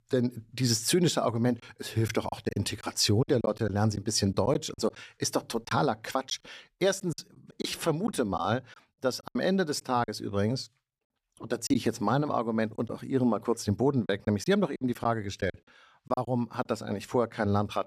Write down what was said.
denn dieses zynische Argument, es hilft doch auch der Integration der Leute, da lernen sie ein bisschen Deutsch und so, ist doch totaler Quatsch. Erstens, ich vermute mal, dass am Ende des Tages übrigens und da ziehe ich jetzt meinem Argument und auch Ihrem mal kurz den Boden weg. Nämlich, Sie haben doch eben die Frage gestellt, warum hat das eigentlich vorher kein